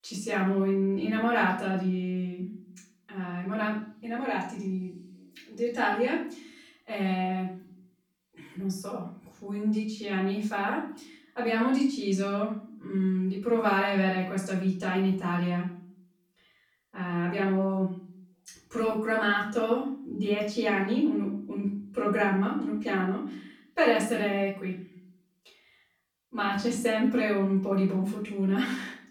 ci siamo innamorata di, uh, innamorati di, di Italia e non so 15 anni fa abbiamo deciso mh, di provare a avere questa vita in Italia uh, abbiamo programmato 10 anni un, un programma un piano per essere qui ma c'è sempre un po di buon fortuna